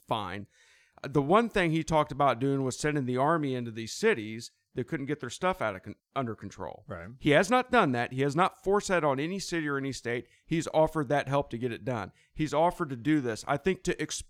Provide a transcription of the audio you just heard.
fine. The one thing he talked about doing was sending the army into these cities that couldn't get their stuff out of con- under control. Right. He has not done that. He has not forced that on any city or any state. He's offered that help to get it done. He's offered to do this. I think to